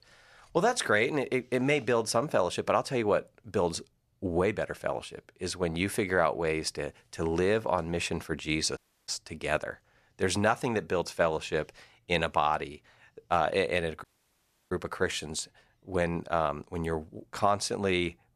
Well, that's great, and it, it may build some fellowship. But I'll tell you what builds way better fellowship is when you figure out ways to to live on mission for Jesus together. There's nothing that builds fellowship in a body, uh, in a group of Christians, when um, when you're constantly